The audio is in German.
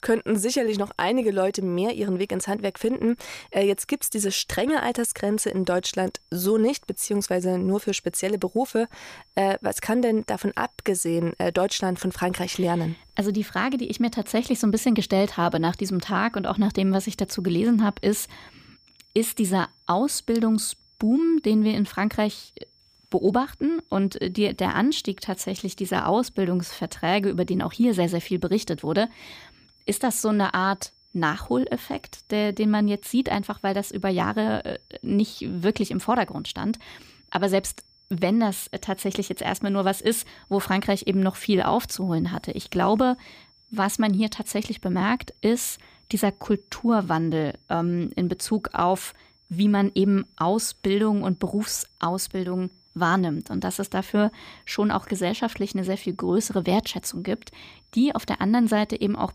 könnten sicherlich noch einige Leute mehr ihren Weg ins Handwerk finden. Jetzt gibt es diese strenge Altersgrenze in Deutschland so nicht, beziehungsweise nur für spezielle Berufe. Was kann denn davon abgesehen Deutschland von Frankreich lernen? Also die Frage, die ich mir tatsächlich so ein bisschen gestellt habe nach diesem Tag und auch nach dem, was ich dazu gelesen habe, ist, ist dieser Ausbildungsboom, den wir in Frankreich beobachten und die, der Anstieg tatsächlich dieser Ausbildungsverträge, über den auch hier sehr, sehr viel berichtet wurde, ist das so eine Art Nachholeffekt, der, den man jetzt sieht, einfach weil das über Jahre nicht wirklich im Vordergrund stand? Aber selbst wenn das tatsächlich jetzt erstmal nur was ist, wo Frankreich eben noch viel aufzuholen hatte, ich glaube... Was man hier tatsächlich bemerkt, ist dieser Kulturwandel ähm, in Bezug auf, wie man eben Ausbildung und Berufsausbildung wahrnimmt und dass es dafür schon auch gesellschaftlich eine sehr viel größere Wertschätzung gibt, die auf der anderen Seite eben